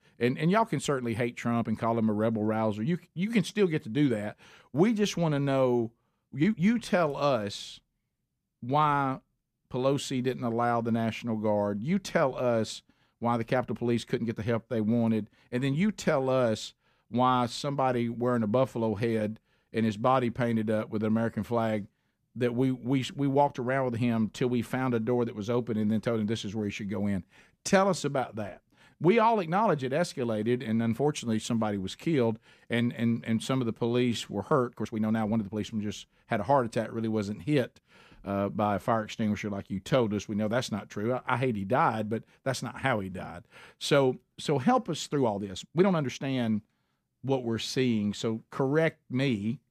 And, and y'all can certainly hate Trump and call him a rebel rouser. You you can still get to do that. We just want to know you you tell us why Pelosi didn't allow the National Guard. You tell us why the Capitol Police couldn't get the help they wanted, and then you tell us why somebody wearing a buffalo head and his body painted up with an American flag. That we, we, we walked around with him till we found a door that was open and then told him this is where he should go in. Tell us about that. We all acknowledge it escalated and unfortunately somebody was killed and and, and some of the police were hurt. Of course, we know now one of the policemen just had a heart attack, really wasn't hit uh, by a fire extinguisher like you told us. We know that's not true. I, I hate he died, but that's not how he died. So, so help us through all this. We don't understand what we're seeing. So correct me